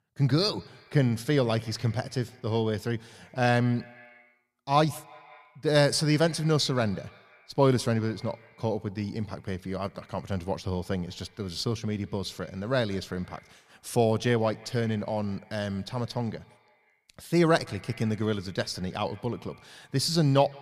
can go, can feel like he's competitive the whole way through. Um, I uh, so the event of no surrender. Spoilers for anybody that's not caught up with the Impact pay for you. I, I can't pretend to watch the whole thing. It's just there was a social media buzz for it, and there rarely is for Impact. For Jay White turning on um, Tamatonga, theoretically kicking the Gorillas of Destiny out of Bullet Club. This is a not